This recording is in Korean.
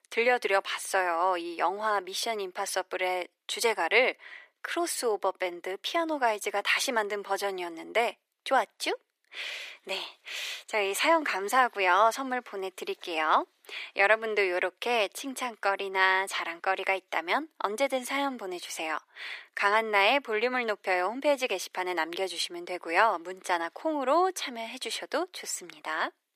들려드려 봤어요. 이 영화 미션 임파서블의 주제가를 크로스오버 밴드 피아노 가이즈가 다시 만든 버전이었는데 좋았죠? 네 저희 사연 감사하고요. 선물 보내드릴게요. 여러분도 요렇게 칭찬거리나 자랑거리가 있다면 언제든 사연 보내주세요 강한나의 볼륨을 높여요 홈페이지 게시판에 남겨주시면 되고요 문자나 콩으로 참여해주셔도 좋습니다